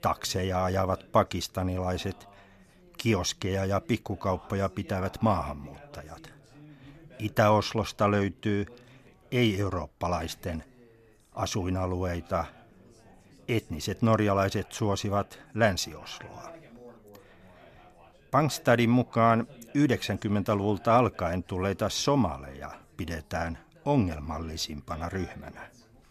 Takseja ajavat pakistanilaiset, kioskeja ja pikkukauppoja pitävät maahanmuuttajat. Itä-Oslosta löytyy ei-eurooppalaisten asuinalueita. Etniset norjalaiset suosivat länsiosloa. Pankstadin mukaan 90-luvulta alkaen tulleita somaleja pidetään ongelmallisimpana ryhmänä.